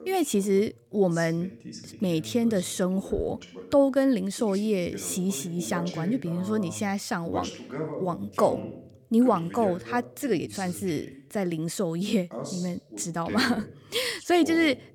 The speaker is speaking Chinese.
因为其实我们每天的生活都跟零售业息息相关。就比如说，你现在上网网购，你网购，它这个也算是在零售业，你们知道吗？所以就是